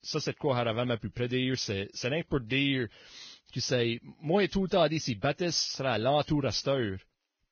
Ça, c'est quoi to It's C'est pour dire que tu c'est sais, moi tout si Baptiste sera l'entourasteur.